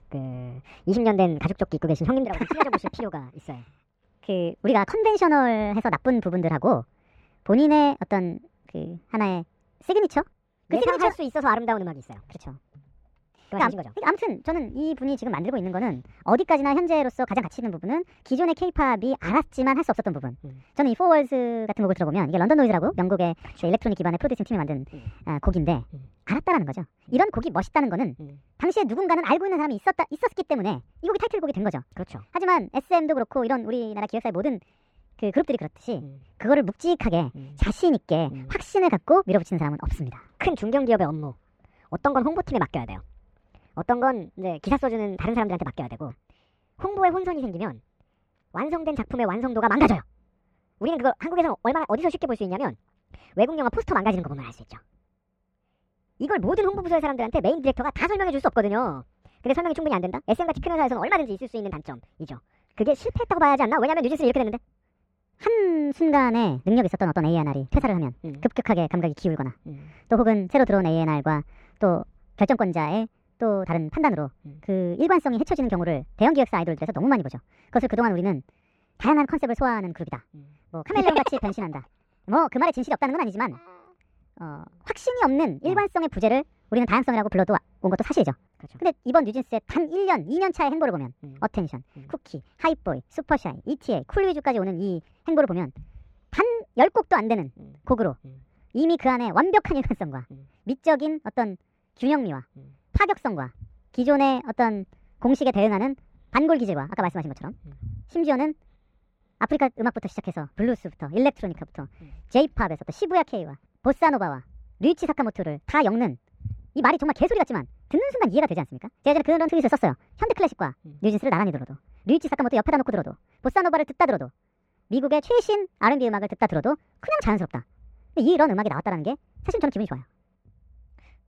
그 20년 된 가죽 조끼 입고 계신 형님들하고 좀 친해져 보실 필요가 있어요. 그 우리가 컨벤셔널해서 나쁜 부분들하고. 본인의 어떤 그 하나의 시그니처 그 예상할 시그니처 할수 있어서 아름다운 음악이 있어요 그렇죠 그 그러니까 말씀 그러니까 아무튼 저는 이분이 지금 만들고 있는 거는 음. 어디까지나 현재로서 가장 가치 있는 부분은 기존의 케이팝이 알았지만 할수 없었던 부분 음. 저는 이 w 포월 s 같은 곡을 들어보면 이게 런던 노이즈라고 명곡의 그렇죠. 제 일렉트로닉 기반의 프로듀싱 팀이 만든 음. 어, 곡인데 음. 알았다라는 거죠. 이런 곡이 멋있다는 거는, 당시에 누군가는 알고 있는 사람이 있었다, 있었기 때문에, 이 곡이 타이틀곡이 된 거죠. 그렇죠. 하지만, SM도 그렇고, 이런 우리나라 기획사의 모든 그 그룹들이 그렇듯이, 음. 그거를 묵직하게, 자신있게, 음. 확신을 갖고 밀어붙이는 사람은 없습니다. 큰 중견 기업의 업무, 어떤 건 홍보팀에 맡겨야 돼요. 어떤 건, 이제, 기사 써주는 다른 사람들한테 맡겨야 되고, 홍보에 혼선이 생기면, 완성된 작품의 완성도가 망가져요! 우리는 그걸 한국에서는 얼마나, 어디서 쉽게 볼수 있냐면, 외국 영화 포스터 망가지는 거 보면 알수 있죠. 이걸 모든 홍보부서의 사람들한테 메인 디렉터가 다 설명해 줄수 없거든요. 근데 설명이 충분히 안 된다? SM같이 큰 회사에서는 얼마든지 있을 수 있는 단점이죠. 그게 실패했다고 봐야 하지 않나? 왜냐하면 뉴진스는 이렇게 됐는데 한 순간에 능력이 있었던 어떤 A&R이 퇴사를 하면 급격하게 감각이 기울거나 또 혹은 새로 들어온 A&R과 또 결정권자의 또 다른 판단으로 그 일관성이 헤쳐지는 경우를 대형기획사 아이돌들에서 너무 많이 보죠 그것을 그동안 우리는 다양한 컨셉을 소화하는 그룹이다 뭐 카멜레온 같이 변신한다. 뭐그 말에 진실이 없다는 건 아니지만 어, 확신이 없는 네. 일관성의 부재를 우리는 다양성이라고 불러도 온 것도 사실이죠. 그렇죠. 근데 이번 뉴진스의 단 1년, 2년 차의 행보를 보면 음. 어텐션, 음. 쿠키, 하이보이, 슈퍼샤이, ETA, 쿨위주까지 오는 이 행보를 보면 단 10곡도 안 되는 음. 곡으로 음. 이미 그 안에 완벽한 일관성과 음. 미적인 어떤 균형미와 음. 파격성과 기존의 어떤 공식에 대응하는 반골 기질과 아까 말씀하신 것처럼 음. 심지어는 아프리카 음악부터 시작해서 블루스부터 일렉트로니카부터 음. J-팝에서부터 시부야 케이와 보사노바와 류치사카모토를 다 엮는. 이 말이 정말 개소리 같지만 듣는 순간 이해가 되지 않습니까? 제가 예전에 그런 스윗을 썼어요. 현대 클래식과 뉴진스를 나란히 들어도, 류이치 사카모토 옆에다 놓고 들어도, 보사노바를 듣다 들어도, 미국의 최신 R&B 음악을 듣다 들어도 그냥 자연스럽다. 근데 이런 음악이 나왔다는 라게 사실 은 저는 기분이 좋아요.